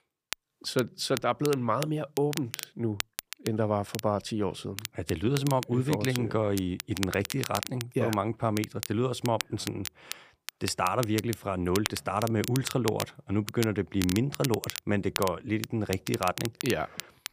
Så, så, der er blevet meget mere åbent nu, end der var for bare 10 år siden. Ja, det lyder som om udviklingen går i, i den rigtige retning på ja. mange parametre. Det lyder som om, den det starter virkelig fra nul. Det starter med ultralort, og nu begynder det at blive mindre lort, men det går lidt i den rigtige retning. Ja.